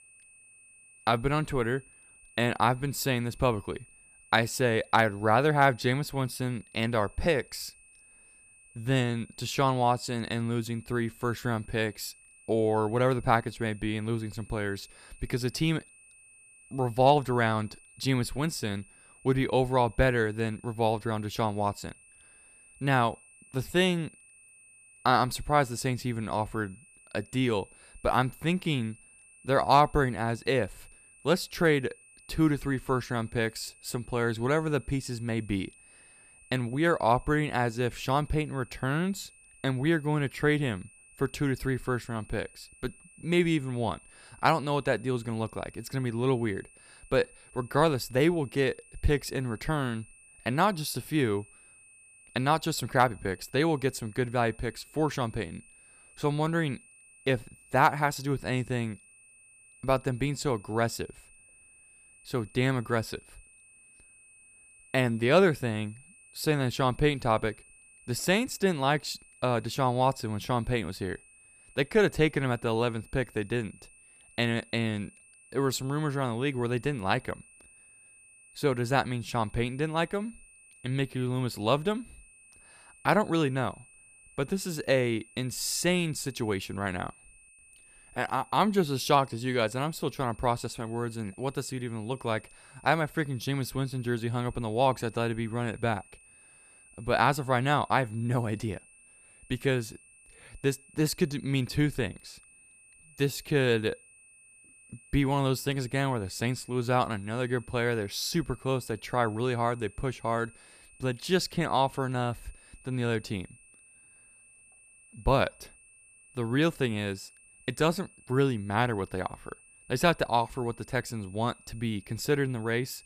I've been on Twitter, and I've been saying this publicly. I say I'd rather have Jameis Winston and our picks. Than Deshaun Watson and losing three first-round picks or whatever the package may be and losing some players because a team revolved around Jameis Winston would be overall better than revolved around Deshaun Watson. Now the thing, I'm surprised the Saints even offered a deal, but I'm thinking they're operating as if let's trade two to three first-round picks, some players, whatever the pieces may be. And we are operating as if Sean Payton returns and we are going to trade him for two to three first round picks, but maybe even one. I don't know what that deal is going to look like. It's going to be a little weird. But regardless, they will get picks in return and not just a few and not just some crappy picks. They will get some good value picks for Sean Payton. So I'm wondering if that has to do with anything about them being so aggressive, so damn aggressive. And the other thing. Saying that Sean Payton topic, the Saints didn't like uh, Deshaun Watson when Sean Payton was here. They could have taken him at the 11th pick. They didn't, and and there were some rumors around the league where they didn't like him. So does that mean Sean Payton didn't like him and Mickey Loomis loved him? I don't really know, but this is a insane situation right now. And I'm just as shocked as you guys. And I'm still trying to process my words and what this would even look like. I have my freaking James Winston jersey hung up in the wall because I thought I'd be running it back. But as of right now, I have no idea. Because this this could mean two things. This could be one of those things, again, where the Saints lose out and another good player. They're super close. They try really hard. They push hard. But they just can't offer enough than the other team. But the real thing is... It doesn't really matter what they offer. They just have to offer what the Texans want to be considered in the race,